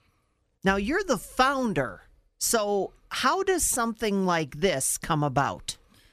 Now, you're the founder. So, how does something like this come about?